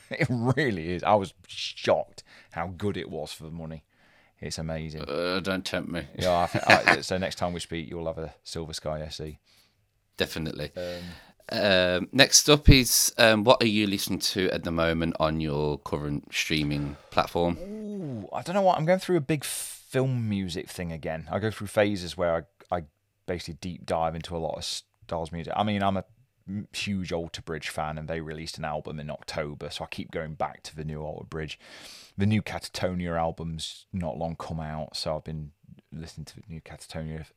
it really is. I was shocked how good it was for the money. It's amazing. Uh, don't tempt me. You know, I, I, so next time we speak, you'll have a Silver Sky SE. Definitely. Um, um, next up is um, what are you listening to at the moment on your current streaming platform? Ooh, I don't know what I'm going through a big film music thing again. I go through phases where I I basically deep dive into a lot of stars music. I mean, I'm a huge alter bridge fan and they released an album in october so i keep going back to the new alter bridge the new catatonia album's not long come out so i've been listening to the new catatonia